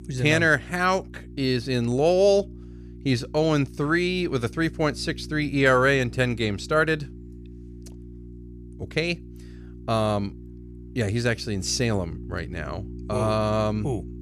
Tanner Houck is in Lowell. He's 0-3 with a 3.63 ERA in 10 games started. Okay. Um, yeah, he's actually in Salem right now. Ooh, um, Ooh.